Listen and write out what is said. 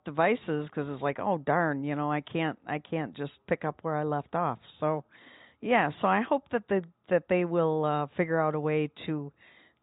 devices because it's like oh darn you know i can't i can't just pick up where i left off so yeah so i hope that they that they will uh, figure out a way to